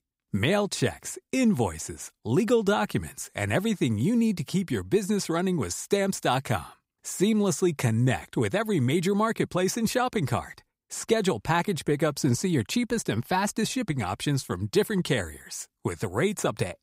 Mail checks, invoices, legal documents, and everything you need to keep your business running with stamps.com seamlessly connect with every major marketplace and shopping cart. Schedule package pickups and see your cheapest and fastest shipping options from different carriers with rates up to